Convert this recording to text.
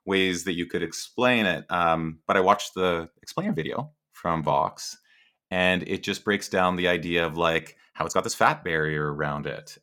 ways that you could explain it. Um, but I watched the explainer video from Vox and it just breaks down the idea of like, how it's got this fat barrier around it.